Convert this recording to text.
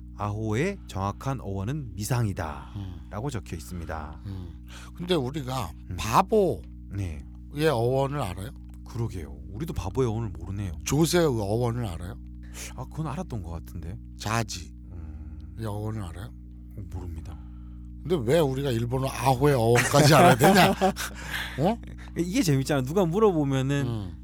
아호의 정확한 어원은 미상이다라고 음. 적혀 있습니다. 그런데 음. 우리가 음. 바보, 네, 얘 어원을 알아요? 그러게요. 우리도 바보의 어원을 모르네요. 조세의 어원을 알아요? 아, 그건 알았던 것 같은데. 자지, 의 음. 어원을 알아요? 모릅니다. 그런데 왜 우리가 일본어 아호의 어원까지 알아야 되냐? 어? 이게 재밌잖아. 누가 물어보면은. 음.